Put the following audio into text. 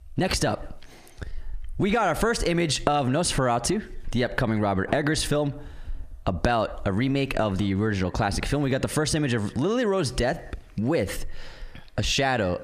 next up we got our first image of nosferatu the upcoming robert eggers film about a remake of the original classic film, we got the first image of Lily Rose's death with a shadow